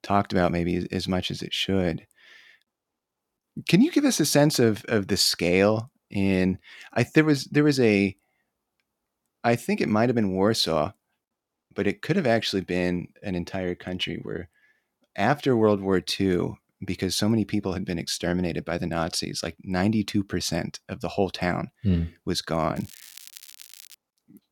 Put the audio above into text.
talked about maybe as, as much as it should can you give us a sense of, of the scale and i there was there was a i think it might have been warsaw but it could have actually been an entire country where after world war II... Because so many people had been exterminated by the Nazis, like 92 percent of the whole town mm. was gone.